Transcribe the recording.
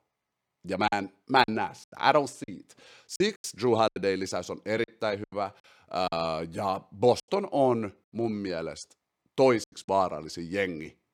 Ja mä en, en näe sitä, I don't see it. Six Drew Holiday lisäys on erittäin hyvä, ja Boston on mun mielestä, toisiksi vaarallisin jengi